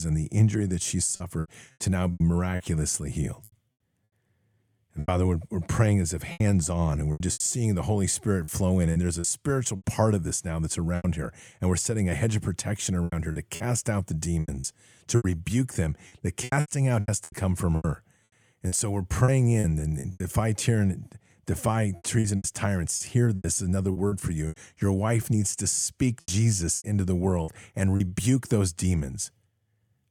and the injury that she suffered to now be miraculously healed. And Father, we're, we're praying as if hands on and we're just seeing the Holy Spirit flow in. and there's a spiritual part of this now that's around here. and we're setting a hedge of protection around her to cast out the demons, to rebuke them. The casting out has to come from her. And so we're praying in and, and defy tyrann, defy treasonous tyrants, hear this, another word for you. Your wife needs to speak Jesus into the world and rebuke those demons.